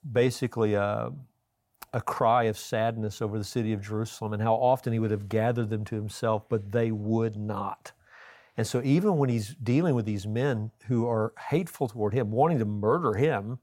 basically a, a cry of sadness over the city of Jerusalem and how often he would have gathered them to himself, but they would not. And so even when he's dealing with these men who are hateful toward him, wanting to murder him,